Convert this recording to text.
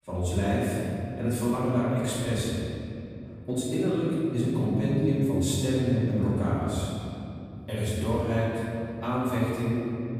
van ons lijf en het verlangen naar expressie. Ons innerlijk is een compendium van stemmingen en blokkades. Er is dorheid, aanvechting